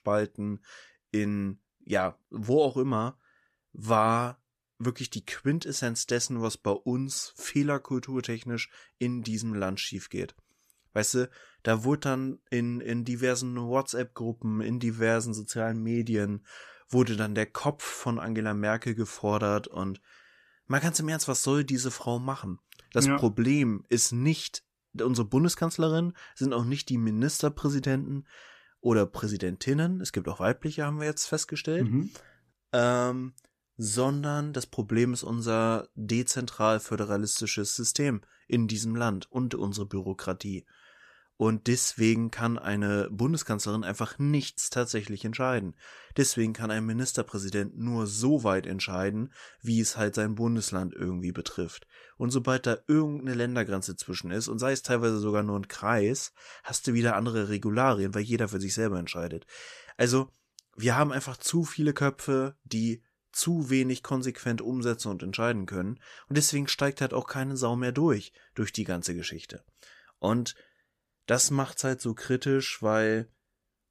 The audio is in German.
in ja, wo auch immer, war wirklich die Quintessenz dessen, was bei uns fehlerkulturtechnisch in diesem Land schief geht. Weißt du, da wurde dann in, in diversen WhatsApp-Gruppen, in diversen sozialen Medien wurde dann der Kopf von Angela Merkel gefordert und mal ganz im Ernst, was soll diese Frau machen? Das ja. Problem ist nicht, unsere Bundeskanzlerin sind auch nicht die Ministerpräsidenten oder Präsidentinnen. Es gibt auch weibliche, haben wir jetzt festgestellt. Mhm. Ähm, sondern das Problem ist unser dezentral föderalistisches System in diesem Land und unsere Bürokratie. Und deswegen kann eine Bundeskanzlerin einfach nichts tatsächlich entscheiden. Deswegen kann ein Ministerpräsident nur so weit entscheiden, wie es halt sein Bundesland irgendwie betrifft. Und sobald da irgendeine Ländergrenze zwischen ist, und sei es teilweise sogar nur ein Kreis, hast du wieder andere Regularien, weil jeder für sich selber entscheidet. Also, wir haben einfach zu viele Köpfe, die zu wenig konsequent umsetzen und entscheiden können. Und deswegen steigt halt auch keine Sau mehr durch, durch die ganze Geschichte. Und, das macht es halt so kritisch, weil